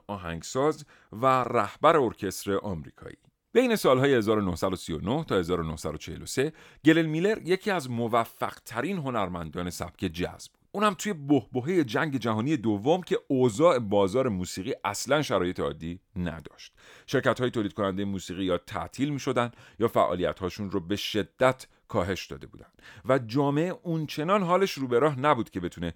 آهنگساز و رهبر ارکستر آمریکایی. بین سالهای 1939 تا 1943 گیلن میلر یکی از موفق ترین هنرمندان سبک جز بود اونم توی بهبهه جنگ جهانی دوم که اوضاع بازار موسیقی اصلا شرایط عادی نداشت شرکت های تولید کننده موسیقی یا تعطیل می شدن یا فعالیت هاشون رو به شدت کاهش داده بودند و جامعه اون چنان حالش رو به راه نبود که بتونه